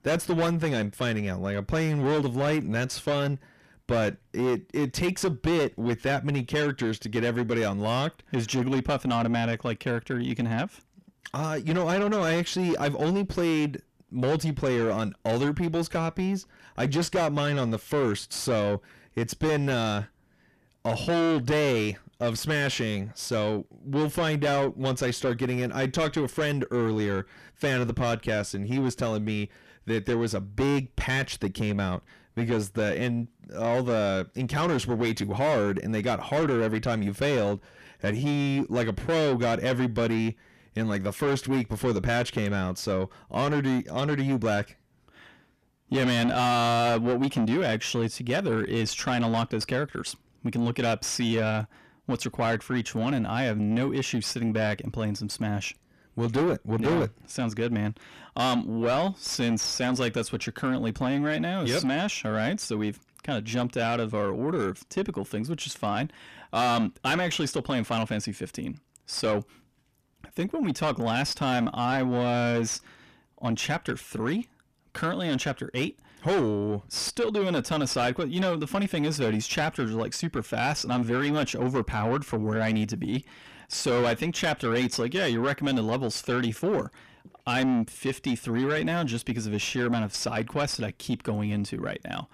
that's the one thing I'm finding out like I'm playing World of Light and that's fun but it, it takes a bit with that many characters to get everybody unlocked is jigglypuff an automatic like character you can have uh, you know i don't know i actually i've only played multiplayer on other people's copies i just got mine on the first so it's been uh, a whole day of smashing so we'll find out once i start getting in i talked to a friend earlier fan of the podcast and he was telling me that there was a big patch that came out because the and all the encounters were way too hard and they got harder every time you failed that he like a pro got everybody in like the first week before the patch came out so honor to y- honor to you black yeah man uh what we can do actually together is try and unlock those characters we can look it up see uh what's required for each one and i have no issue sitting back and playing some smash we'll do it we'll yeah, do it sounds good man um well since sounds like that's what you're currently playing right now is yep. smash all right so we've Kind of jumped out of our order of typical things, which is fine. Um, I'm actually still playing Final Fantasy 15, so I think when we talked last time, I was on chapter three. Currently on chapter eight. Oh, still doing a ton of side quests. You know, the funny thing is though, these chapters are like super fast, and I'm very much overpowered for where I need to be. So I think chapter eight's like, yeah, your recommended level's 34. I'm 53 right now, just because of a sheer amount of side quests that I keep going into right now.